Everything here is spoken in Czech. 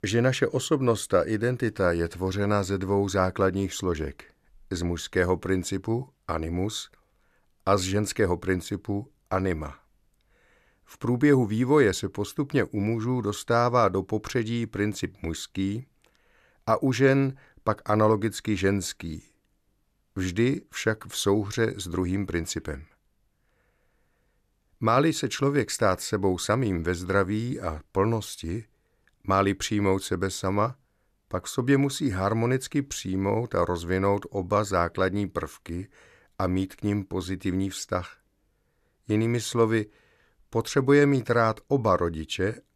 že naše osobnost a identita je tvořena ze dvou základních složek z mužského principu animus a z ženského principu anima. V průběhu vývoje se postupně u mužů dostává do popředí princip mužský a u žen pak analogicky ženský, vždy však v souhře s druhým principem. Máli se člověk stát sebou samým ve zdraví a plnosti, máli přijmout sebe sama, pak v sobě musí harmonicky přijmout a rozvinout oba základní prvky a mít k ním pozitivní vztah. Jinými slovy, potřebuje mít rád oba rodiče